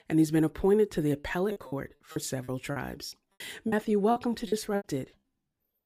and he's been appointed to the appellate court for several tribes Matthew welcome to disrupted